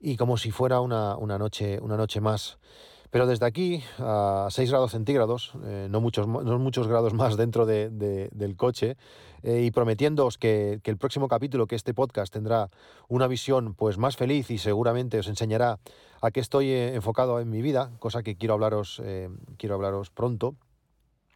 y como si fuera una, una, noche, una noche más. Pero desde aquí, a 6 grados centígrados, eh, no, muchos, no muchos grados más dentro de, de, del coche, eh, y prometiendoos que, que el próximo capítulo, que este podcast tendrá una visión pues más feliz y seguramente os enseñará a qué estoy enfocado en mi vida, cosa que quiero hablaros, eh, quiero hablaros pronto,